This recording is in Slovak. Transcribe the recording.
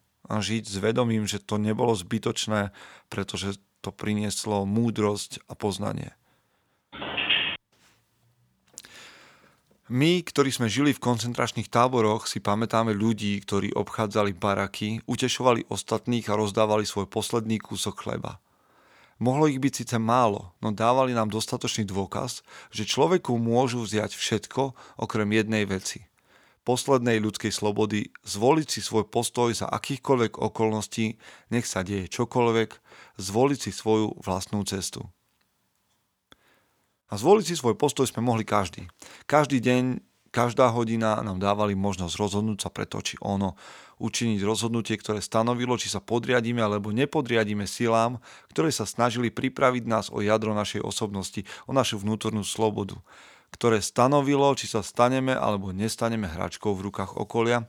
a žiť s vedomím, že to nebolo zbytočné, pretože to prinieslo múdrosť a poznanie. My, ktorí sme žili v koncentračných táboroch, si pamätáme ľudí, ktorí obchádzali baraky, utešovali ostatných a rozdávali svoj posledný kúsok chleba. Mohlo ich byť síce málo, no dávali nám dostatočný dôkaz, že človeku môžu vziať všetko okrem jednej veci poslednej ľudskej slobody, zvoliť si svoj postoj za akýchkoľvek okolností, nech sa deje čokoľvek, zvoliť si svoju vlastnú cestu. A zvoliť si svoj postoj sme mohli každý. Každý deň, každá hodina nám dávali možnosť rozhodnúť sa preto, či ono, učiniť rozhodnutie, ktoré stanovilo, či sa podriadíme alebo nepodriadíme silám, ktoré sa snažili pripraviť nás o jadro našej osobnosti, o našu vnútornú slobodu ktoré stanovilo, či sa staneme alebo nestaneme hračkou v rukách okolia,